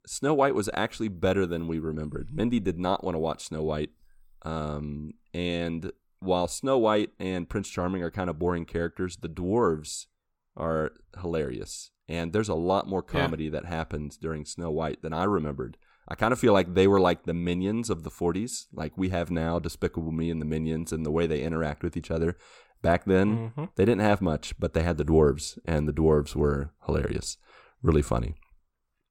snow white was actually better than we remembered mindy did not want to watch snow white um, and while snow white and prince charming are kind of boring characters the dwarves are hilarious. And there's a lot more comedy yeah. that happens during Snow White than I remembered. I kind of feel like they were like the minions of the 40s, like we have now Despicable Me and the Minions and the way they interact with each other back then. Mm-hmm. They didn't have much, but they had the dwarves and the dwarves were hilarious. Really funny.